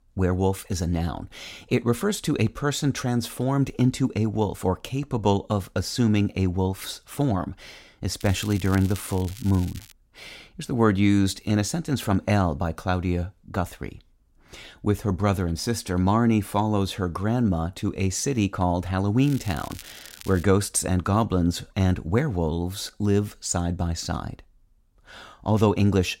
Werewolf is a noun. It refers to a person transformed into a wolf or capable of assuming a wolf's form, especially during the full moon. Here's the word used in a sentence from L by Claudia Guthrie. With her brother and sister, Marnie follows her grandma to a city called Halloween Town, where ghosts and goblins and werewolves live side by side. Although English